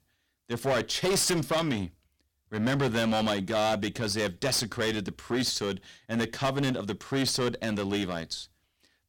Therefore, I chased him from me remember them o oh my god because they have desecrated the priesthood and the covenant of the priesthood and the levites